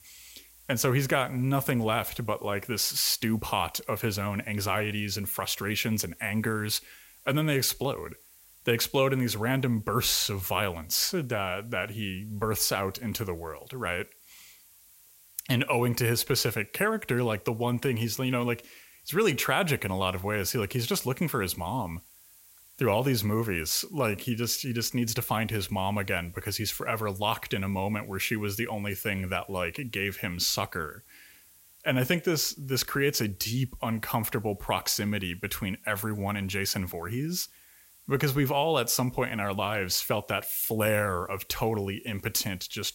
and so he's got nothing left but like this stew pot of his own anxieties and frustrations and angers and then they explode they explode in these random bursts of violence that, that he births out into the world, right? And owing to his specific character, like the one thing he's you know, like he's really tragic in a lot of ways. He like he's just looking for his mom through all these movies. Like he just he just needs to find his mom again because he's forever locked in a moment where she was the only thing that like gave him sucker. And I think this this creates a deep, uncomfortable proximity between everyone and Jason Voorhees. Because we've all, at some point in our lives, felt that flare of totally impotent, just